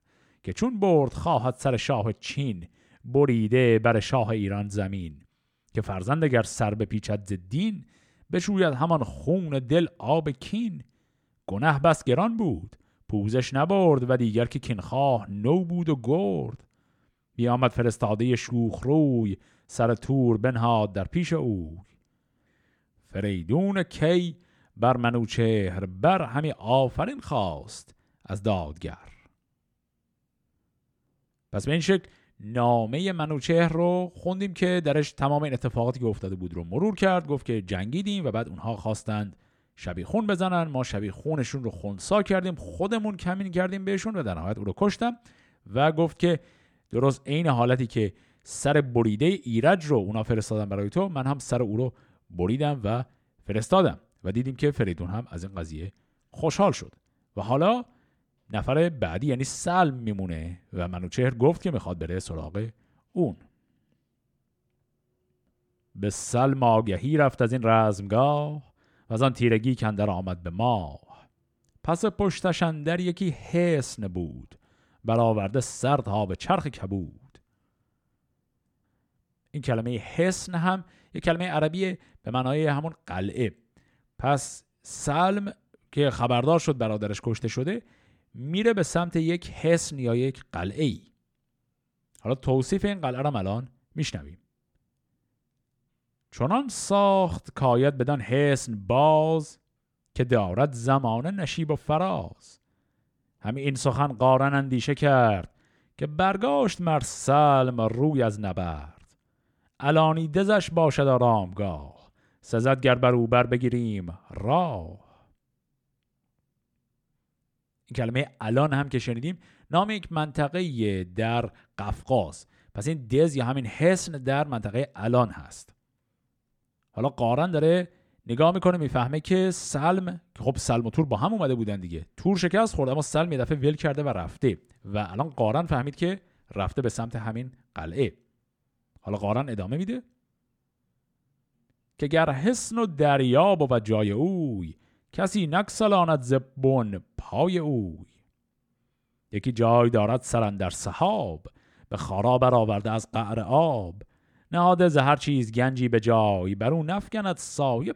که چون برد خواهد سر شاه چین بریده بر شاه ایران زمین که فرزند سر به پیچت زدین بشوید همان خون دل آب کین گناه بس گران بود پوزش نبرد و دیگر که کنخواه نو بود و گرد بیامد فرستاده شوخ روی سر تور بنهاد در پیش او فریدون کی بر منوچهر بر همی آفرین خواست از دادگر پس به این شکل نامه منوچهر رو خوندیم که درش تمام این اتفاقاتی که افتاده بود رو مرور کرد گفت که جنگیدیم و بعد اونها خواستند شبیه خون بزنن ما شبیه خونشون رو خونسا کردیم خودمون کمین کردیم بهشون و در نهایت او رو کشتم و گفت که درست عین حالتی که سر بریده ایرج رو اونا فرستادن برای تو من هم سر او رو بریدم و فرستادم و دیدیم که فریدون هم از این قضیه خوشحال شد و حالا نفر بعدی یعنی سلم میمونه و منوچهر گفت که میخواد بره سراغ اون به سلم آگهی رفت از این رزمگاه و از آن تیرگی کندر آمد به ما پس در یکی حسن بود برآورده سرد ها به چرخ کبود این کلمه حسن هم یک کلمه عربیه به معنای همون قلعه پس سلم که خبردار شد برادرش کشته شده میره به سمت یک حسن یا یک قلعه ای حالا توصیف این قلعه را الان میشنویم چنان ساخت کایت بدن حسن باز که دارد زمانه نشیب و فراز همین این سخن قارن اندیشه کرد که برگاشت مرسلم روی از نبر الانی دزش باشد آرامگاه سزد گر بر بر بگیریم راه این کلمه الان هم که شنیدیم نام یک منطقه در قفقاز پس این دز یا همین حسن در منطقه الان هست حالا قارن داره نگاه میکنه میفهمه که سلم که خب سلم و تور با هم اومده بودن دیگه تور شکست خورده اما سلم یه دفعه ول کرده و رفته و الان قارن فهمید که رفته به سمت همین قلعه حالا ادامه میده که گر حسن و دریا با و جای اوی کسی نکسلاند زبون پای اوی یکی جای دارد سرن در صحاب به خارا برآورده از قعر آب نهاده هر چیز گنجی به جای بر اون نفکند سای